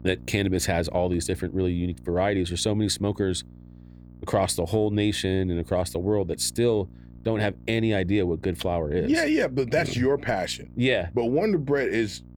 that cannabis has all these different, really unique varieties. There's so many smokers across the whole nation and across the world that still don't have any idea what good flower is. Yeah, yeah, but that's I mean, your passion. Yeah, but wonder bread is